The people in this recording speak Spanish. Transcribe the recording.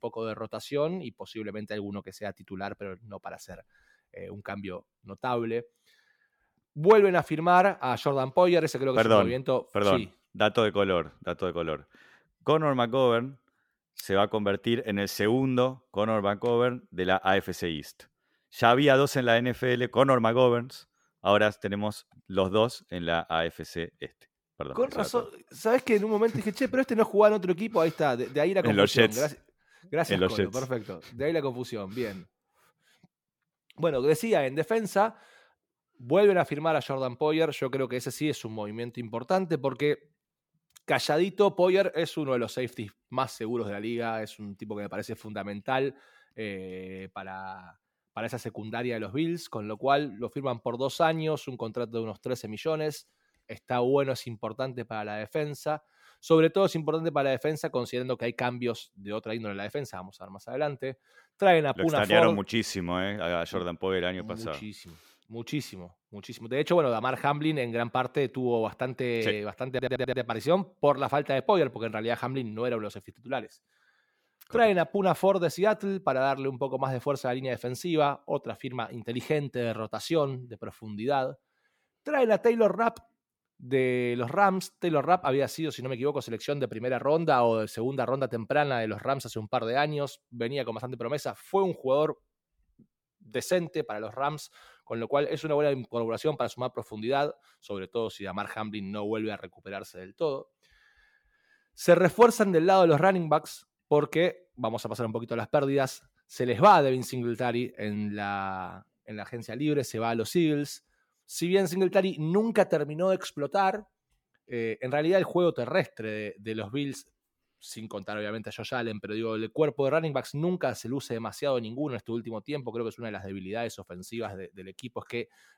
poco de rotación y posiblemente alguno que sea titular, pero no para hacer eh, un cambio notable vuelven a firmar a Jordan Poyer ese creo que es el movimiento perdón. perdón sí. dato de color dato de color Conor McGovern se va a convertir en el segundo Connor McGovern de la AFC East ya había dos en la NFL Conor McGovern ahora tenemos los dos en la AFC East sabes que en un momento dije che pero este no jugaba en otro equipo ahí está de, de ahí la confusión en los Jets gracias en los Conor. Jets. perfecto de ahí la confusión bien bueno decía en defensa Vuelven a firmar a Jordan Poyer. Yo creo que ese sí es un movimiento importante porque calladito Poyer es uno de los safeties más seguros de la liga. Es un tipo que me parece fundamental eh, para, para esa secundaria de los Bills. Con lo cual lo firman por dos años. Un contrato de unos 13 millones. Está bueno. Es importante para la defensa. Sobre todo es importante para la defensa considerando que hay cambios de otra índole en la defensa. Vamos a ver más adelante. Traen a lo a muchísimo eh, a Jordan Poyer el año pasado. Muchísimo. Muchísimo, muchísimo. De hecho, bueno, Damar Hamlin en gran parte tuvo bastante, sí. bastante aparición por la falta de spoiler, porque en realidad Hamlin no era uno de los titulares. Claro. Traen a Puna Ford de Seattle para darle un poco más de fuerza a la línea defensiva, otra firma inteligente de rotación, de profundidad. Traen a Taylor Rapp de los Rams. Taylor Rapp había sido, si no me equivoco, selección de primera ronda o de segunda ronda temprana de los Rams hace un par de años. Venía con bastante promesa. Fue un jugador decente para los Rams. Con lo cual es una buena incorporación para sumar profundidad, sobre todo si Amar Hamlin no vuelve a recuperarse del todo. Se refuerzan del lado de los running backs, porque vamos a pasar un poquito a las pérdidas. Se les va a Devin Singletary en la, en la agencia libre, se va a los Eagles. Si bien Singletary nunca terminó de explotar, eh, en realidad el juego terrestre de, de los Bills sin contar obviamente a Josh Allen, pero digo, el cuerpo de Running Backs nunca se luce demasiado ninguno en este último tiempo, creo que es una de las debilidades ofensivas de, del equipo, es que